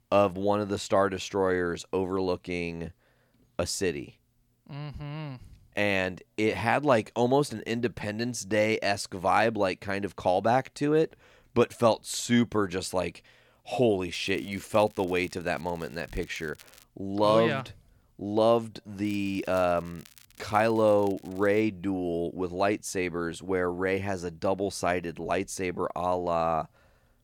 of one of the Star Destroyers overlooking a city. Mm-hmm. And it had like almost an Independence Day esque vibe, like kind of callback to it, but felt super just like holy shit you felt the weight of that moment in that picture loved oh, yeah. loved the um, kylo rey duel with lightsabers where rey has a double-sided lightsaber a la